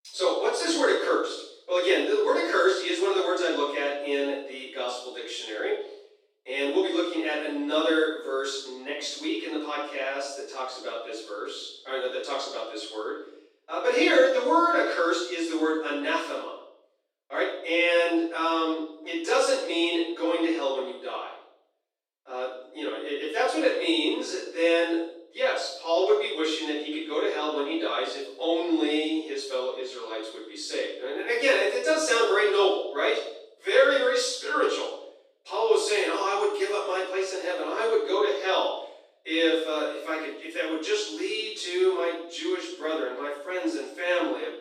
So, what's this word accursed? Well, again, the word accursed is one of the words I look at in the Gospel Dictionary. And we'll be looking at another verse next week in the podcast that talks about this verse, or, uh, that talks about this word. Uh, but here, the word accursed is the word anathema. All right, and um, it doesn't mean going to hell when you die. Uh, you know, if that's what it means, then yes, Paul would be wishing that he could go to hell when he dies if only his fellow Israelites would be saved. And, and again, it, it does sound very noble, right? Very, very spiritual. Paul was saying, oh, I would give up my place in heaven. I would go to hell if, uh, if I could, if that would just lead to my Jewish brother and my friends and family